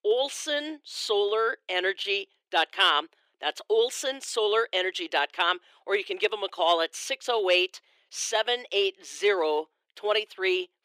olsonsolarenergy.com. That's olsonsolarenergy.com, or you can give them a call at 608-780-2347.